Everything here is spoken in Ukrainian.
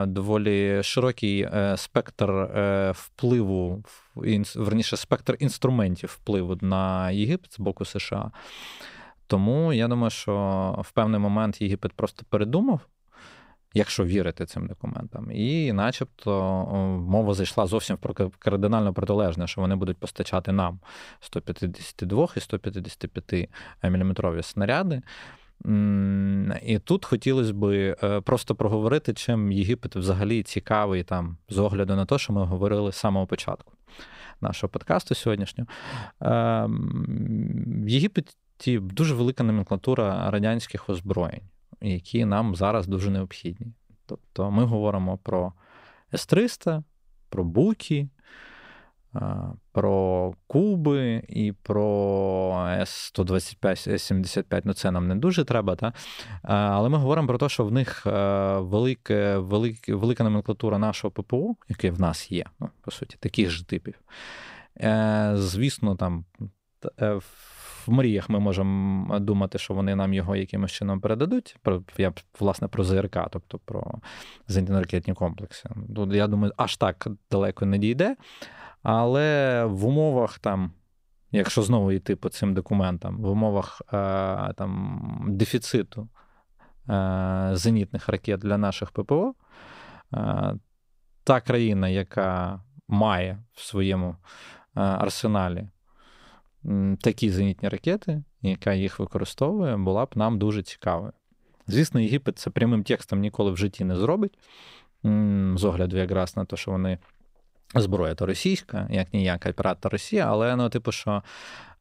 доволі широкий спектр, е- спектр е- впливу, в- верніше спектр інструментів впливу на Єгипет з боку США. Тому я думаю, що в певний момент Єгипет просто передумав. Якщо вірити цим документам, і начебто мова зайшла зовсім про кардинально протилежне, що вони будуть постачати нам 152 і 155 міліметрові снаряди. І тут хотілося би просто проговорити, чим Єгипет взагалі цікавий там з огляду на те, що ми говорили з самого початку нашого подкасту сьогоднішнього, в Єгипеті дуже велика номенклатура радянських озброєнь. Які нам зараз дуже необхідні. Тобто ми говоримо про с 300 про Букі, про Куби і про С-125 С-75. Ну це нам не дуже треба, та? але ми говоримо про те, що в них велика, велика номенклатура нашого ППУ, яке в нас є, ну по суті, таких ж типів. Звісно, там. В мріях ми можемо думати, що вони нам його якимось чином передадуть, я б власне про ЗРК, тобто про зенітно-ракетні комплекси. Я думаю, аж так далеко не дійде. Але в умовах там, якщо знову йти по цим документам, в умовах там, дефіциту зенітних ракет для наших ППО, та країна, яка має в своєму арсеналі. Такі зенітні ракети, яка їх використовує, була б нам дуже цікавою. Звісно, Єгипет це прямим текстом ніколи в житті не зробить, з огляду, якраз на те, що вони зброя то російська, як ніяка оператор Росія, але ну, типу що.